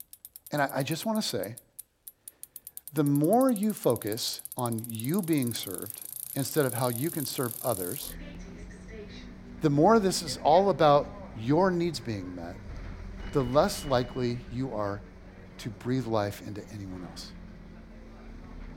And I, I just want to say, the more you focus on you being served instead of how you can serve others, the more this is all about your needs being met, the less likely you are to breathe life into anyone else.